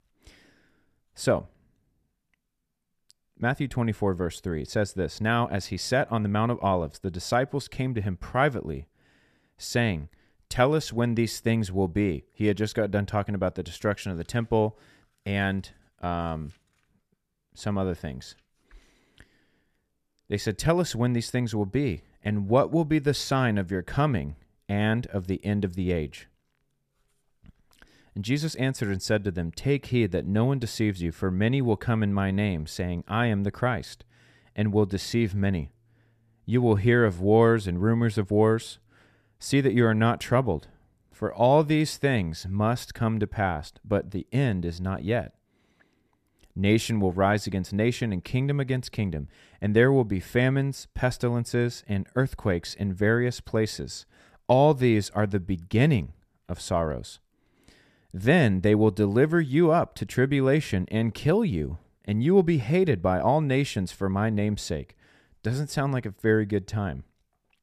so matthew 24 verse 3 it says this now as he sat on the mount of olives the disciples came to him privately saying tell us when these things will be he had just got done talking about the destruction of the temple and um, some other things they said, Tell us when these things will be, and what will be the sign of your coming and of the end of the age. And Jesus answered and said to them, Take heed that no one deceives you, for many will come in my name, saying, I am the Christ, and will deceive many. You will hear of wars and rumors of wars. See that you are not troubled, for all these things must come to pass, but the end is not yet nation will rise against nation and kingdom against kingdom and there will be famines pestilences and earthquakes in various places all these are the beginning of sorrows then they will deliver you up to tribulation and kill you and you will be hated by all nations for my name's sake doesn't sound like a very good time